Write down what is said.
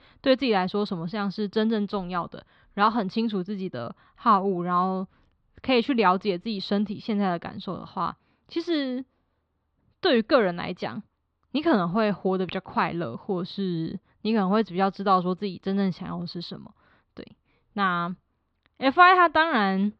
对自己来说什么像是真正重要的，然后很清楚自己的好恶，然后可以去了解自己身体现在的感受的话，其实对于个人来讲，你可能会活得比较快乐，或是你可能会比较知道说自己真正想要的是什么。对，那。Fi 它当然